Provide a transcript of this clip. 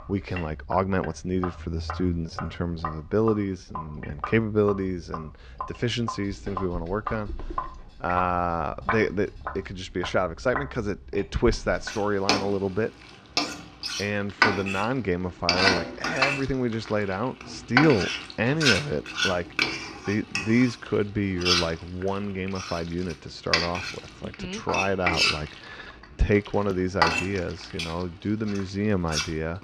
We can like augment what's needed for the students in terms of abilities and and capabilities and deficiencies, things we want to work on. Uh, they, they it could just be a shot of excitement because it it twists that storyline a little bit. And for the non-gamifier, like everything we just laid out, steal any of it. like the, these could be your like one gamified unit to start off with, like mm-hmm. to try it out. like take one of these ideas, you know, do the museum idea,